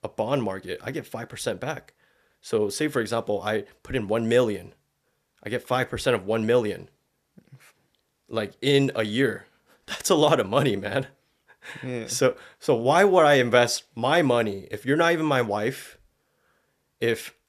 a bond market, I get 5% back. So, say for example, I put in 1 million, I get 5% of 1 million like in a year. That's a lot of money, man. Mm. So so, why would I invest my money if you're not even my wife? If